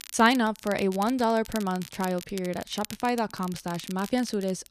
Sign up for a $1 per month trial period at shopify.com slash